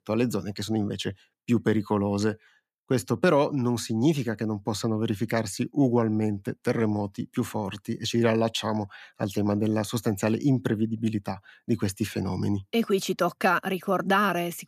alle zone che sono invece più pericolose. Questo però non significa che non possano verificarsi ugualmente terremoti più forti, e ci riallacciamo al tema della sostanziale imprevedibilità di questi fenomeni. E qui ci tocca ricordare: